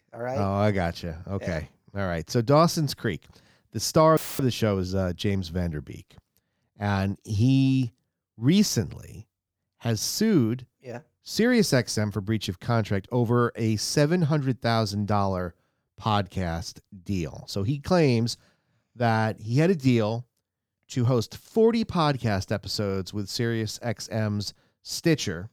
All right. Oh, I got gotcha. you. Okay. Yeah. All right. So Dawson's Creek. The star of the show is uh, James Vanderbeek. And he recently has sued yeah. Sirius XM for breach of contract over a seven hundred thousand dollar podcast deal. So he claims that he had a deal to host forty podcast episodes with Sirius XM's Stitcher,